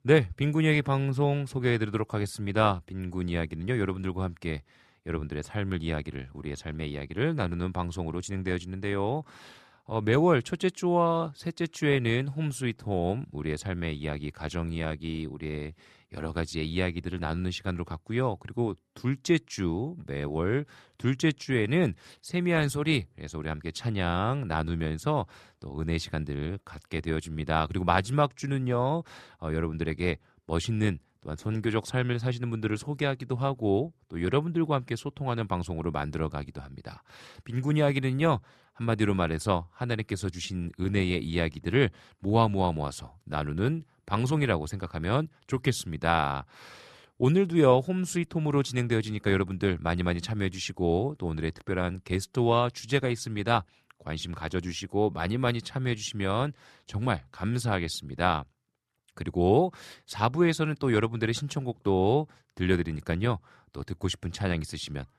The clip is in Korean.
네, 빈군이야기 방송 소개해드리도록 하겠습니다. 빈군이야기는 g is that the first thing is 의의 a t the first thing is that the f 째주 s t t h i 홈 g is t 의 a 의 the 이야기 s t t h i 여러 가지의 이야기들을 나누는 시간으로 갔고요. 그리고 둘째 주 매월 둘째 주에는 세미한 소리 그래서 우리 함께 찬양 나누면서 또 은혜의 시간들을 갖게 되어집니다. 그리고 마지막 주는요 어, 여러분들에게 멋있는 또한 선교적 삶을 사시는 분들을 소개하기도 하고 또 여러분들과 함께 소통하는 방송으로 만들어 가기도 합니다. 빈군 이야기는요 한마디로 말해서 하나님께서 주신 은혜의 이야기들을 모아 모아 모아서 나누는 방송이라고 생각하면 좋겠습니다. 오늘도요, 홈스위 톰으로 진행되어지니까 여러분들 많이 많이 참여해 주시고 또 오늘의 특별한 게스트와 주제가 있습니다. 관심 가져 주시고 많이 많이 참여해 주시면 정말 감사하겠습니다. 그리고 4부에서는 또 여러분들의 신청곡도 들려 드리니까요. 또 듣고 싶은 찬양 있으시면